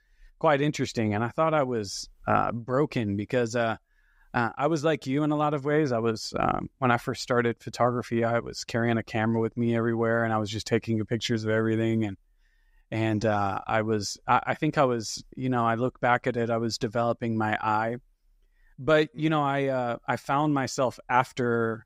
quite interesting, and I thought I was uh, broken because uh, uh, I was like you in a lot of ways. I was um, when I first started photography, I was carrying a camera with me everywhere, and I was just taking pictures of everything. And and uh, I was, I, I think I was, you know, I look back at it, I was developing my eye. But you know, I uh, I found myself after